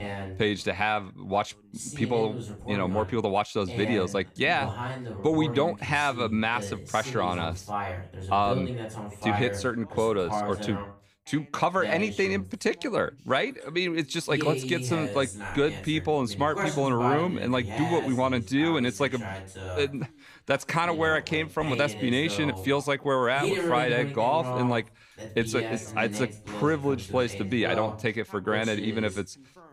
page to have watch people, you know, more people to watch those videos. Like, yeah, but we don't have a massive pressure on us um to hit certain quotas or to to cover anything in particular right i mean it's just like let's get some like good people and smart people in a room and like do what we want to do and it's like a and that's kind of where i came from with espn it feels like where we're at with fried egg golf and like it's a it's it's a privileged place to be i don't take it for granted even if it's